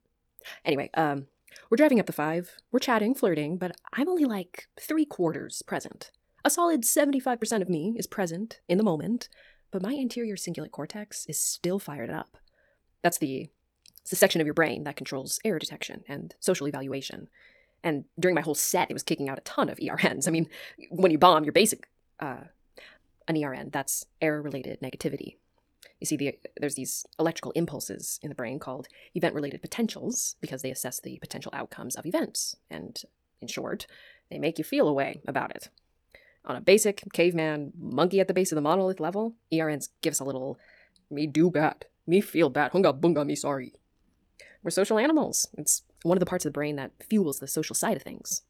Anyway, um,. We're driving up the five, we're chatting, flirting, but I'm only like three quarters present. A solid 75% of me is present in the moment, but my anterior cingulate cortex is still fired up. That's the, it's the section of your brain that controls error detection and social evaluation and during my whole set it was kicking out a ton of erns i mean when you bomb your basic uh, an ern that's error-related negativity you see the, there's these electrical impulses in the brain called event-related potentials because they assess the potential outcomes of events and in short they make you feel a way about it on a basic caveman monkey at the base of the monolith level, ERNs give us a little me do bat, me feel bad, hunga bunga me sorry. We're social animals. It's one of the parts of the brain that fuels the social side of things.